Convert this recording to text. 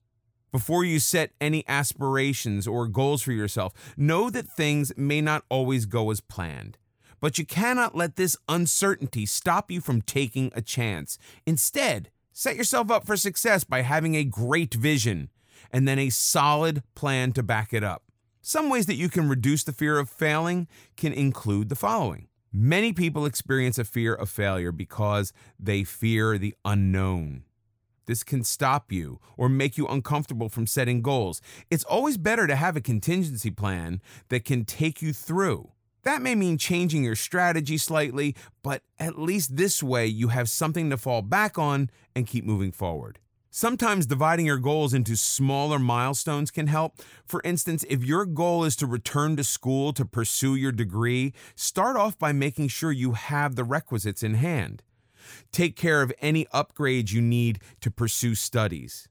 Before you set any aspirations or goals for yourself, know that things may not always go as planned, but you cannot let this uncertainty stop you from taking a chance. Instead, set yourself up for success by having a great vision and then a solid plan to back it up. Some ways that you can reduce the fear of failing can include the following. Many people experience a fear of failure because they fear the unknown. This can stop you or make you uncomfortable from setting goals. It's always better to have a contingency plan that can take you through. That may mean changing your strategy slightly, but at least this way you have something to fall back on and keep moving forward. Sometimes dividing your goals into smaller milestones can help. For instance, if your goal is to return to school to pursue your degree, start off by making sure you have the requisites in hand. Take care of any upgrades you need to pursue studies.